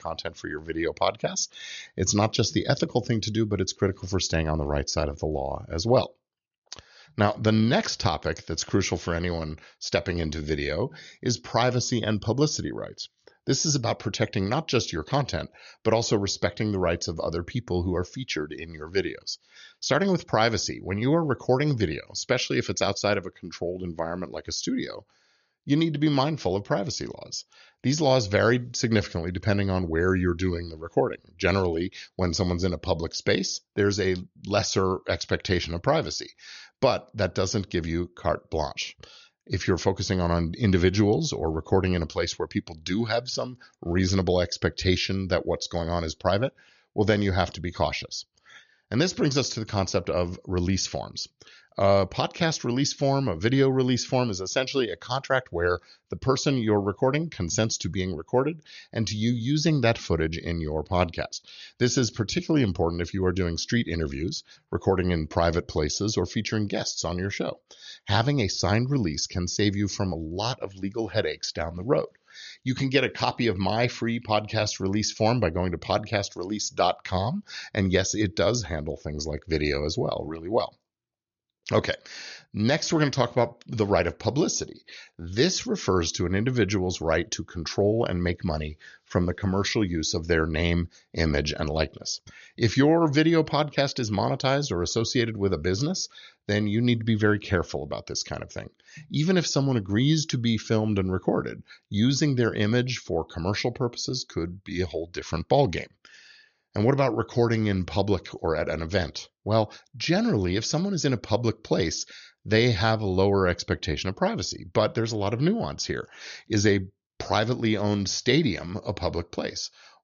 content for your video podcast. It's not just the ethical thing to do, but it's critical for staying on the right side of the law as well. Now, the next topic that's crucial for anyone stepping into video is privacy and publicity rights. This is about protecting not just your content, but also respecting the rights of other people who are featured in your videos. Starting with privacy, when you are recording video, especially if it's outside of a controlled environment like a studio, you need to be mindful of privacy laws. These laws vary significantly depending on where you're doing the recording. Generally, when someone's in a public space, there's a lesser expectation of privacy, but that doesn't give you carte blanche. If you're focusing on individuals or recording in a place where people do have some reasonable expectation that what's going on is private, well, then you have to be cautious. And this brings us to the concept of release forms. A podcast release form, a video release form is essentially a contract where the person you're recording consents to being recorded and to you using that footage in your podcast. This is particularly important if you are doing street interviews, recording in private places, or featuring guests on your show. Having a signed release can save you from a lot of legal headaches down the road. You can get a copy of my free podcast release form by going to podcastrelease.com. And yes, it does handle things like video as well, really well. Okay. Next, we're going to talk about the right of publicity. This refers to an individual's right to control and make money from the commercial use of their name, image, and likeness. If your video podcast is monetized or associated with a business, then you need to be very careful about this kind of thing. Even if someone agrees to be filmed and recorded, using their image for commercial purposes could be a whole different ballgame. And what about recording in public or at an event? Well, generally, if someone is in a public place, they have a lower expectation of privacy. But there's a lot of nuance here. Is a privately owned stadium a public place?